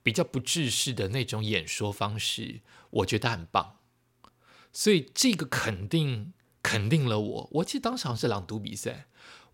比较不正式的那种演说方式，我觉得很棒。所以这个肯定肯定了我。我记得当时好像是朗读比赛